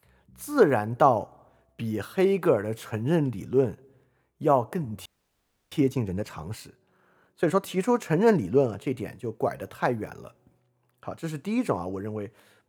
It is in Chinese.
自然到比黑格尔的承认理论要更贴近人的常识，所以说提出承认理论啊，这点就拐得太远了。好，这是第一种啊，我认为